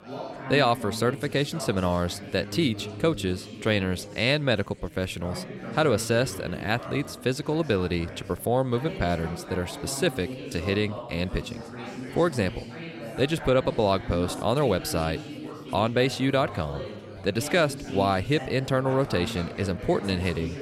They offer certification seminars that teach coaches, trainers, and medical professionals how to assess an athlete's physical ability to perform movement patterns that are specific to hitting and pitching. For example, they just put up a blog post on their website, onbaseu.com, that discussed why hip internal rotation is important in hitting